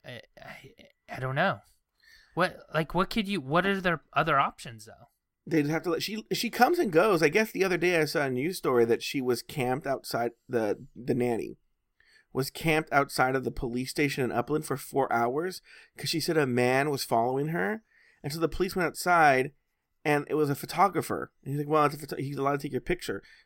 I I, I don't know. What like what could you what are their other options though? They'd have to let, she she comes and goes. I guess the other day I saw a news story that she was camped outside the the nanny. Was camped outside of the police station in Upland for 4 hours cuz she said a man was following her and so the police went outside and it was a photographer. And he's like, well, it's a photo- he's allowed to take your picture.